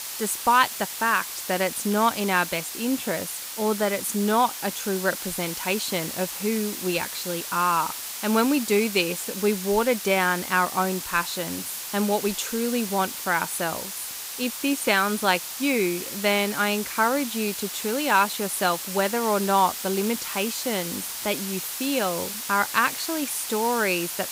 Despite the fact that it's not in our best interest, or that it's not a true representation of who we actually are. And when we do this, we water down our own passions and what we truly want for ourselves. If this sounds like you, then I encourage you to truly ask yourself whether or not the limitations that you feel are actually stories that